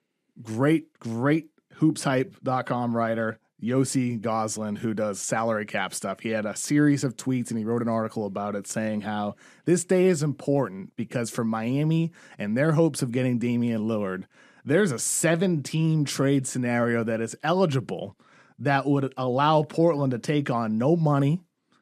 great, great HoopsHype.com writer, Yossi Goslin, who does salary cap stuff, he had a series of tweets and he wrote an article about it saying how this day is important because for Miami and their hopes of getting Damian Lillard, there's a 17 trade scenario that is eligible that would allow Portland to take on no money